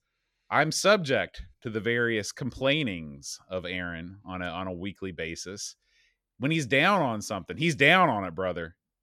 I'm subject to the various complainings of Aaron on a on a weekly basis. When he's down on something, he's down on it, brother.